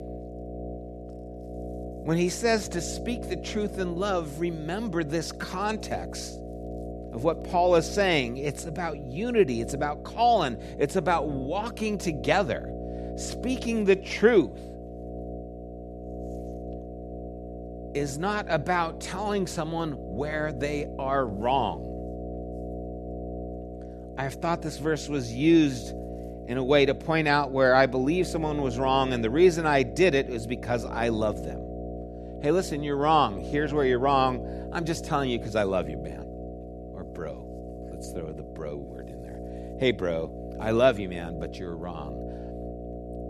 When he says to speak the truth in love, remember this context of what Paul is saying. It's about unity, it's about calling, it's about walking together. Speaking the truth is not about telling someone where they are wrong. I have thought this verse was used in a way to point out where I believe someone was wrong, and the reason I did it is because I love them. Hey, listen, you're wrong. Here's where you're wrong. I'm just telling you because I love you, man. Or bro. Let's throw the bro word in there. Hey, bro, I love you, man, but you're wrong.